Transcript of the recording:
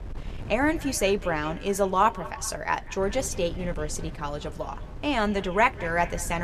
aaron fuset brown is a law professor at georgia state university college of law and the director at the